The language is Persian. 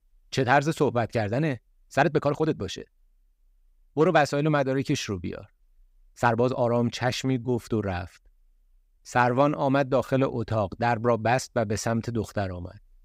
چه طرز صحبت کردنه؟ سرت به کار خودت باشه. برو وسایل و مدارکش رو بیار. سرباز آرام چشمی گفت و رفت. سروان آمد داخل اتاق درب را بست و به سمت دختر آمد.